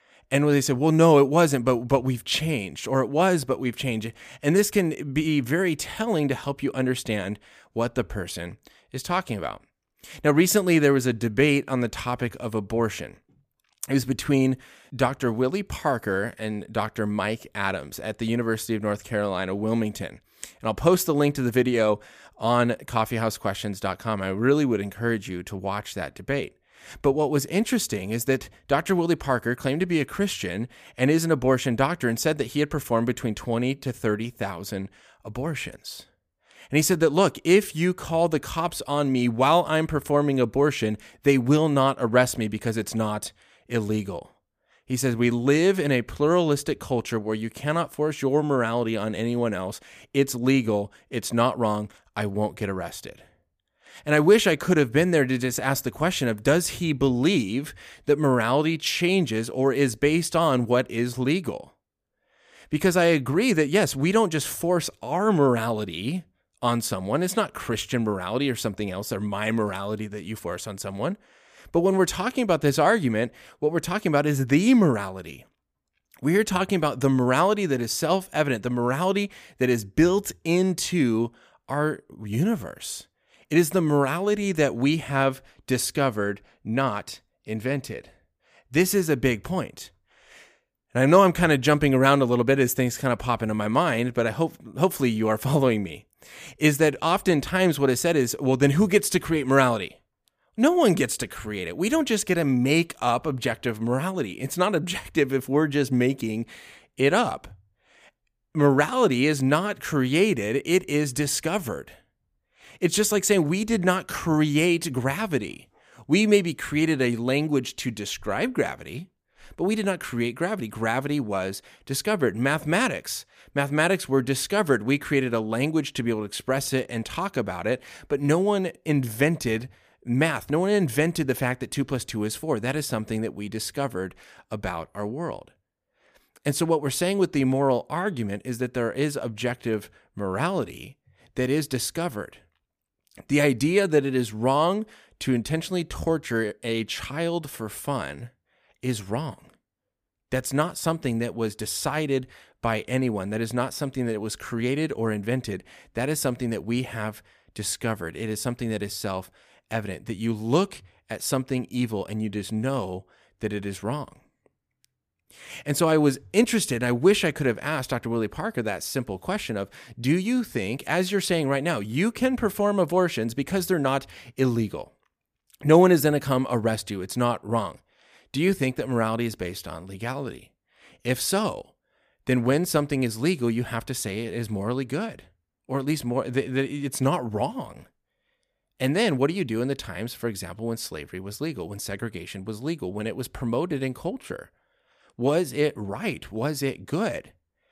And when they say, well no, it wasn't, but, but we've changed, or it was, but we've changed. And this can be very telling to help you understand what the person is talking about. Now recently there was a debate on the topic of abortion. It was between Dr. Willie Parker and Dr. Mike Adams at the University of North Carolina Wilmington. And I'll post the link to the video on coffeehousequestions.com. I really would encourage you to watch that debate. But what was interesting is that Dr. Willie Parker claimed to be a Christian and is an abortion doctor and said that he had performed between 20 to 30,000 abortions. And he said that, look, if you call the cops on me while I'm performing abortion, they will not arrest me because it's not illegal. He says, we live in a pluralistic culture where you cannot force your morality on anyone else. It's legal, it's not wrong. I won't get arrested. And I wish I could have been there to just ask the question of does he believe that morality changes or is based on what is legal? Because I agree that, yes, we don't just force our morality on someone, it's not christian morality or something else or my morality that you force on someone. but when we're talking about this argument, what we're talking about is the morality. we are talking about the morality that is self-evident, the morality that is built into our universe. it is the morality that we have discovered, not invented. this is a big point. and i know i'm kind of jumping around a little bit as things kind of pop into my mind, but i hope, hopefully you are following me. Is that oftentimes what is said is, well, then who gets to create morality? No one gets to create it. We don't just get to make up objective morality. It's not objective if we're just making it up. Morality is not created, it is discovered. It's just like saying we did not create gravity, we maybe created a language to describe gravity. But we did not create gravity. Gravity was discovered. Mathematics. Mathematics were discovered. We created a language to be able to express it and talk about it, but no one invented math. No one invented the fact that two plus two is four. That is something that we discovered about our world. And so what we're saying with the moral argument is that there is objective morality that is discovered. The idea that it is wrong to intentionally torture a child for fun is wrong. That's not something that was decided by anyone. That is not something that it was created or invented. That is something that we have discovered. It is something that is self-evident that you look at something evil and you just know that it is wrong. And so I was interested. I wish I could have asked Dr. Willie Parker that simple question of, do you think as you're saying right now, you can perform abortions because they're not illegal? No one is going to come arrest you. It's not wrong. Do you think that morality is based on legality? If so, then when something is legal, you have to say it is morally good, or at least more, that it's not wrong. And then what do you do in the times, for example, when slavery was legal, when segregation was legal, when it was promoted in culture? Was it right? Was it good?